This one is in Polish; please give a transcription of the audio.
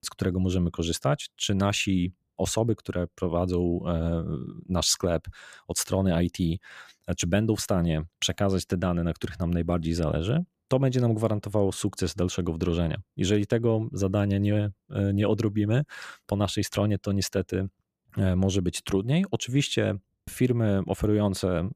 z którego możemy korzystać, czy nasi osoby, które prowadzą nasz sklep od strony IT, czy będą w stanie przekazać te dane, na których nam najbardziej zależy. To będzie nam gwarantowało sukces dalszego wdrożenia. Jeżeli tego zadania nie, nie odrobimy po naszej stronie, to niestety może być trudniej. Oczywiście firmy oferujące